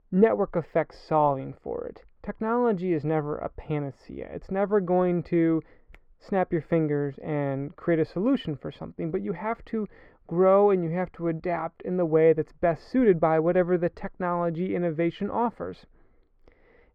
network effects solving for it. Technology is never a panacea. It's never going to snap your fingers and create a solution for something, but you have to grow and you have to adapt in the way that's best suited by whatever the technology innovation offers.